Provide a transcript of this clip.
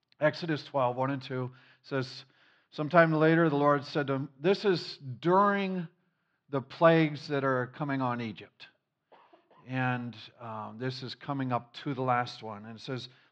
exodus 12 1 and 2 says sometime later the lord said to him this is during the plagues that are coming on Egypt. And um, this is coming up to the last one. And it says,